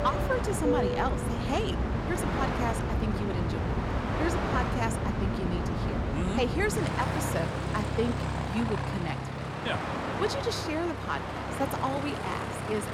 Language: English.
offer it to somebody else. Say, "Hey, here's a podcast I think you would enjoy. Here's a podcast I think you need to hear. Mm-hmm. Hey, here's an episode I think you would connect with." Yeah. Would you just share the podcast. That's all we ask is